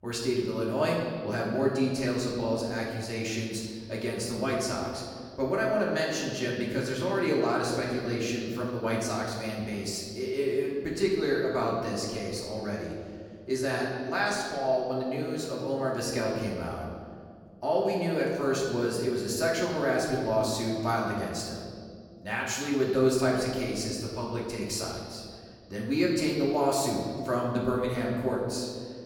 or State of Illinois, we'll have more details of Ball's accusations against the White Sox. But what I want to mention, Jim, because there's already a lot of speculation from the White Sox fan base, in particular about this case already. Is that last fall, when the news of Omar Vizquel came out, all we knew at first was it was a sexual harassment lawsuit filed against him. Naturally, with those types of cases, the public takes sides. Then we obtained the lawsuit from the Birmingham courts,